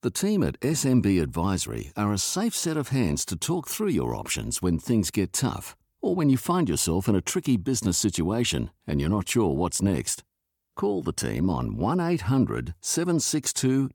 the team at smb advisory are a safe set of hands to talk through your options when things get tough or when you find yourself in a tricky business situation and you're not sure what's next call the team on 1800 762